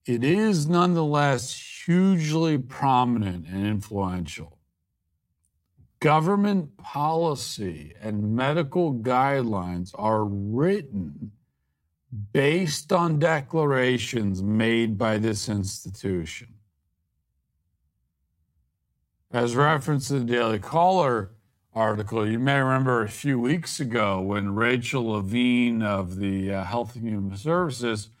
it is nonetheless hugely prominent and influential. Government policy and medical guidelines are written based on declarations made by this institution. As referenced to the Daily Caller article, you may remember a few weeks ago when Rachel Levine of the Health and Human Services